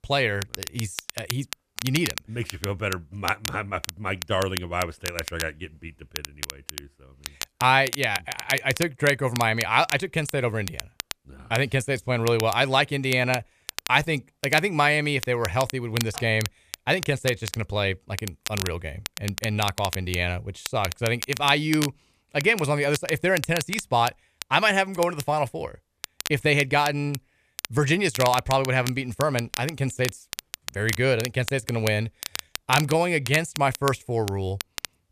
player. He's, uh, he's you need him. Makes you feel better, my, my, my, my darling of Iowa State. Last year, I got getting beat to pit anyway too. So I, mean. I yeah, I, I took Drake over Miami. I, I took Kent State over Indiana. I think Kent State's playing really well. I like Indiana. I think like I think Miami, if they were healthy, would win this game. I think Kent State's just going to play like an unreal game and, and knock off Indiana, which sucks. I think if IU again was on the other side, if they're in Tennessee spot, I might have them go into the Final Four. If they had gotten Virginia's draw, I probably would have them beaten Furman. I think Kent State's very good. I think Kent State's going to win. I'm going against my first four rule.